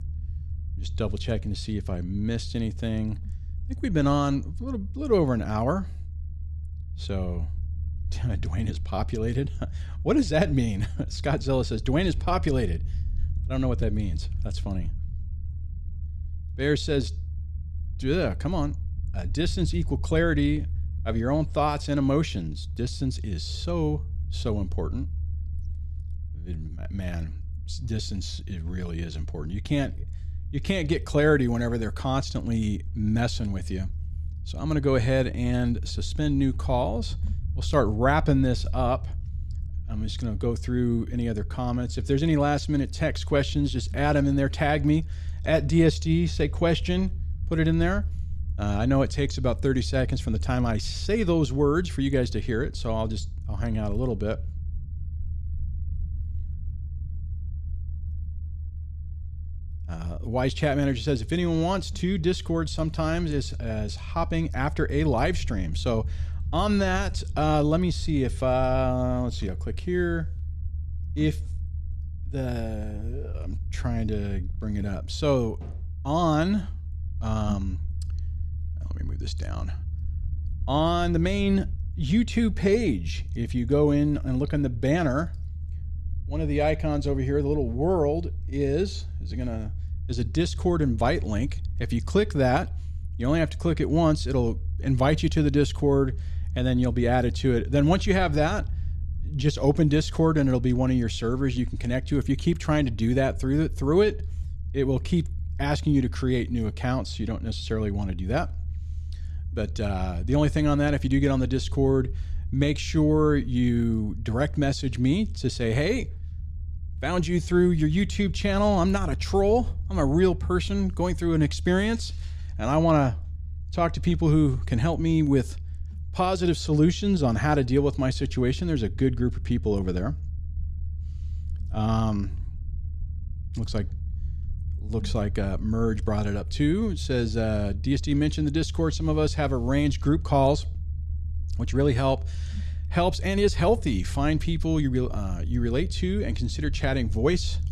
just double checking to see if I missed anything. I think we've been on a little, a little over an hour. So Dwayne is populated. what does that mean? Scott Zilla says Dwayne is populated. I don't know what that means. That's funny. Bear says, yeah, come on. Uh, distance equal clarity of your own thoughts and emotions. Distance is so so important, man. Distance it really is important. You can't you can't get clarity whenever they're constantly messing with you. So I'm going to go ahead and suspend new calls. We'll start wrapping this up. I'm just going to go through any other comments. If there's any last minute text questions, just add them in there. Tag me at DSD. Say question. Put it in there. Uh, I know it takes about 30 seconds from the time I say those words for you guys to hear it. So I'll just, I'll hang out a little bit. Uh, wise chat manager says, if anyone wants to, Discord sometimes is as hopping after a live stream. So on that, uh, let me see if, uh, let's see, I'll click here. If the, I'm trying to bring it up. So on, um, let me move this down on the main youtube page if you go in and look on the banner one of the icons over here the little world is is it gonna is a discord invite link if you click that you only have to click it once it'll invite you to the discord and then you'll be added to it then once you have that just open discord and it'll be one of your servers you can connect to if you keep trying to do that through it it will keep asking you to create new accounts you don't necessarily want to do that but uh the only thing on that if you do get on the Discord make sure you direct message me to say hey found you through your YouTube channel I'm not a troll I'm a real person going through an experience and I want to talk to people who can help me with positive solutions on how to deal with my situation there's a good group of people over there um looks like Looks like uh, Merge brought it up too. It says uh, DSD mentioned the Discord. Some of us have arranged group calls, which really help, helps and is healthy. Find people you re- uh, you relate to and consider chatting voice